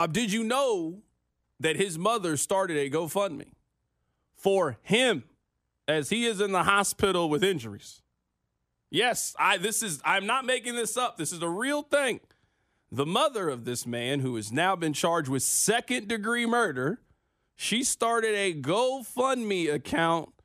did you know that his mother started a GoFundMe for him as he is in the hospital with injuries? Yes, I this is I'm not making this up. This is a real thing. The mother of this man, who has now been charged with second-degree murder. She started a GoFundMe account